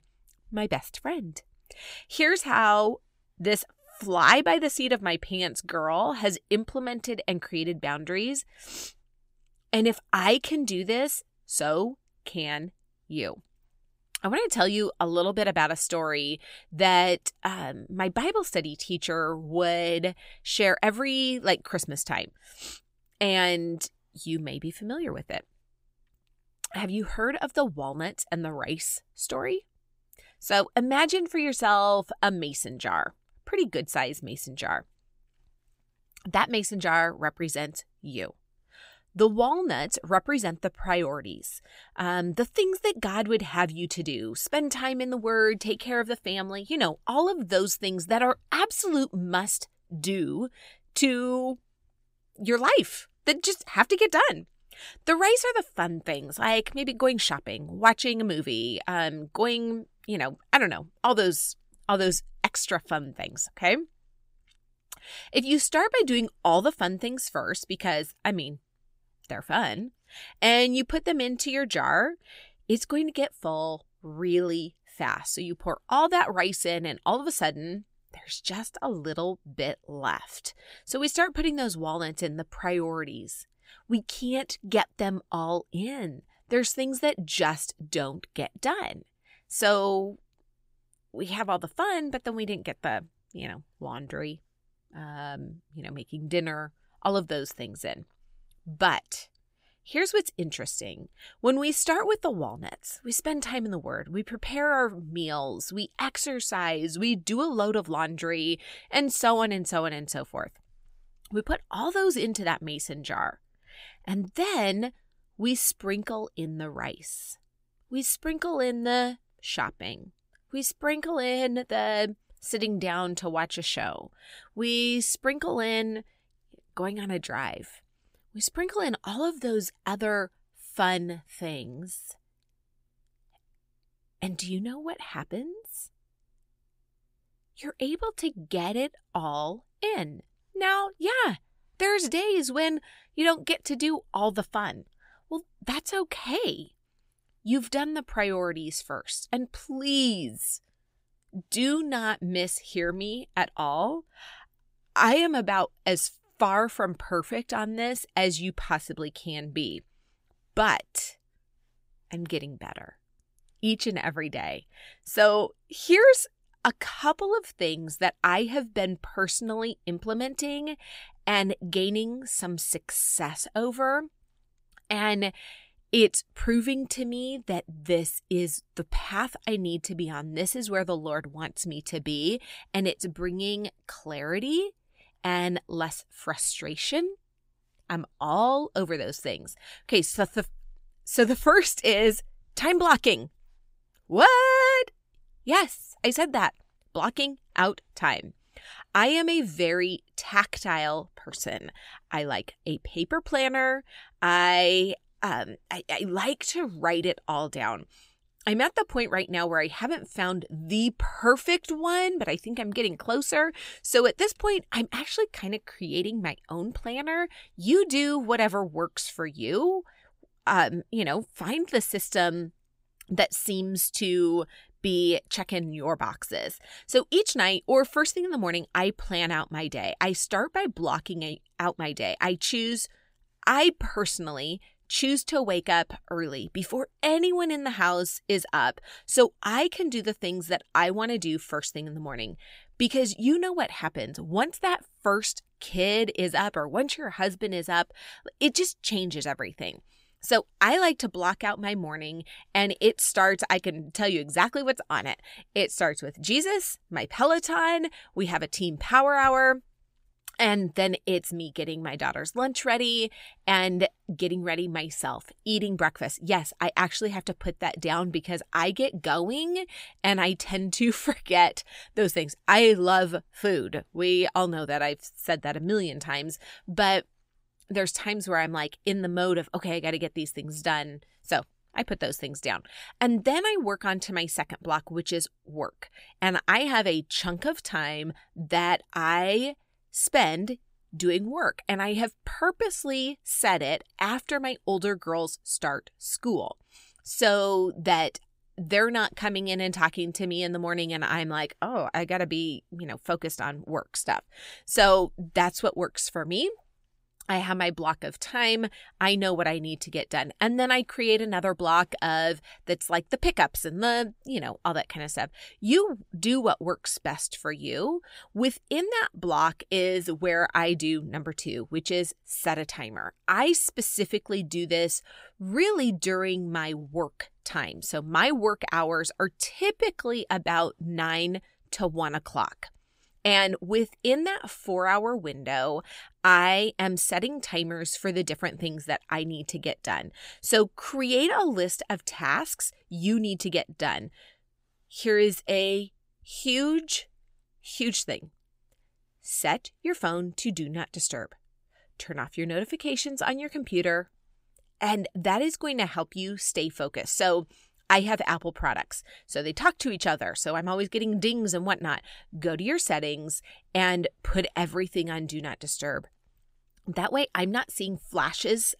my best friend. Here's how this fly by the seat of my pants girl has implemented and created boundaries. And if I can do this, so can you. I want to tell you a little bit about a story that um, my Bible study teacher would share every like Christmas time. And you may be familiar with it. Have you heard of the walnuts and the rice story? So imagine for yourself a mason jar, pretty good size mason jar. That mason jar represents you. The walnuts represent the priorities, um, the things that God would have you to do, spend time in the Word, take care of the family, you know, all of those things that are absolute must do to your life that just have to get done. The rice are the fun things, like maybe going shopping, watching a movie, um going you know I don't know all those all those extra fun things, okay If you start by doing all the fun things first because I mean they're fun, and you put them into your jar, it's going to get full really fast, so you pour all that rice in, and all of a sudden, there's just a little bit left, so we start putting those walnuts in the priorities we can't get them all in there's things that just don't get done so we have all the fun but then we didn't get the you know laundry um, you know making dinner all of those things in but here's what's interesting when we start with the walnuts we spend time in the word we prepare our meals we exercise we do a load of laundry and so on and so on and so forth we put all those into that mason jar and then we sprinkle in the rice. We sprinkle in the shopping. We sprinkle in the sitting down to watch a show. We sprinkle in going on a drive. We sprinkle in all of those other fun things. And do you know what happens? You're able to get it all in. Now, yeah, there's days when. You don't get to do all the fun. Well, that's okay. You've done the priorities first. And please do not mishear me at all. I am about as far from perfect on this as you possibly can be. But I'm getting better each and every day. So here's a couple of things that I have been personally implementing. And gaining some success over, and it's proving to me that this is the path I need to be on. This is where the Lord wants me to be, and it's bringing clarity and less frustration. I'm all over those things. Okay, so the so the first is time blocking. What? Yes, I said that blocking out time. I am a very tactile person. I like a paper planner. I um I, I like to write it all down. I'm at the point right now where I haven't found the perfect one, but I think I'm getting closer. So at this point, I'm actually kind of creating my own planner. You do whatever works for you um, you know, find the system that seems to be checking your boxes. So each night or first thing in the morning, I plan out my day. I start by blocking out my day. I choose, I personally choose to wake up early before anyone in the house is up so I can do the things that I want to do first thing in the morning. Because you know what happens once that first kid is up or once your husband is up, it just changes everything. So, I like to block out my morning and it starts. I can tell you exactly what's on it. It starts with Jesus, my Peloton. We have a team power hour. And then it's me getting my daughter's lunch ready and getting ready myself, eating breakfast. Yes, I actually have to put that down because I get going and I tend to forget those things. I love food. We all know that. I've said that a million times. But there's times where I'm like in the mode of okay I got to get these things done. So, I put those things down. And then I work on to my second block which is work. And I have a chunk of time that I spend doing work and I have purposely set it after my older girls start school. So that they're not coming in and talking to me in the morning and I'm like, "Oh, I got to be, you know, focused on work stuff." So, that's what works for me i have my block of time i know what i need to get done and then i create another block of that's like the pickups and the you know all that kind of stuff you do what works best for you within that block is where i do number two which is set a timer i specifically do this really during my work time so my work hours are typically about nine to one o'clock and within that 4 hour window i am setting timers for the different things that i need to get done so create a list of tasks you need to get done here is a huge huge thing set your phone to do not disturb turn off your notifications on your computer and that is going to help you stay focused so I have Apple products, so they talk to each other. So I'm always getting dings and whatnot. Go to your settings and put everything on Do Not Disturb. That way, I'm not seeing flashes